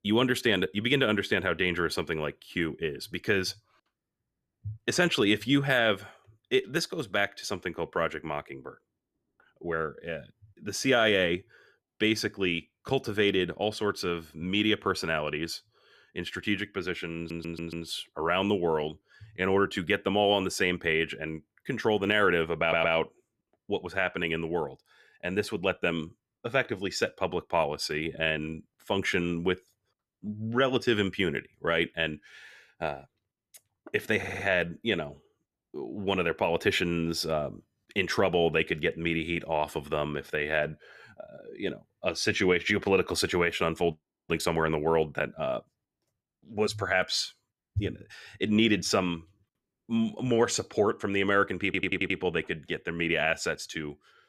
you understand, you begin to understand how dangerous something like Q is. Because essentially, if you have it, this goes back to something called Project Mockingbird, where uh, the CIA basically cultivated all sorts of media personalities in strategic positions around the world in order to get them all on the same page and control the narrative about what was happening in the world. And this would let them effectively set public policy and function with relative impunity, right? And uh, if they had, you know, one of their politicians uh, in trouble, they could get media heat off of them if they had, uh, you know, a situation, geopolitical situation unfolding somewhere in the world that uh, was perhaps, you know, it needed some m- more support from the American people. They could get their media assets to,